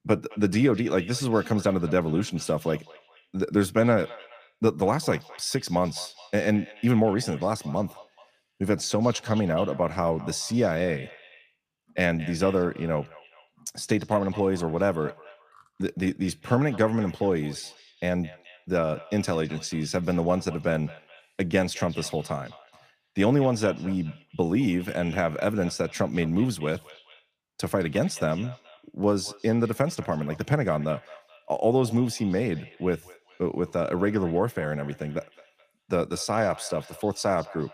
but the, the dod like this is where it comes down to the devolution stuff like th- there's been a the, the last like six months and even more recently the last month we've had so much coming out about how the cia and these other you know state department employees or whatever the, the, these permanent government employees and the intel agencies have been the ones that have been against trump this whole time the only ones that we believe and have evidence that trump made moves with to fight against them was in the defense department like the pentagon the all those moves he made with with uh, irregular warfare and everything that. The the psyop stuff, the fourth psyop group,